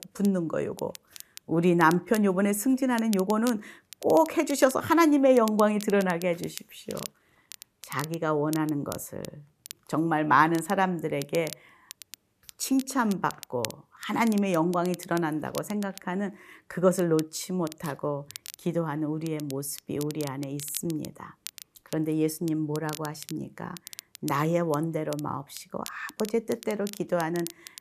붙는 거 요거. 우리 남편 요번에 승진하는 요거는 꼭 해주셔서 하나님의 영광이 드러나게 해주십시오. 자기가 원하는 것을 정말 많은 사람들에게 칭찬받고 하나님의 영광이 드러난다고 생각하는 그것을 놓지 못하고 기도하는 우리의 모습이 우리 안에 있습니다. 그런데 예수님 뭐라고 하십니까? 나의 원대로 마읍시고 아버지의 뜻대로 기도하는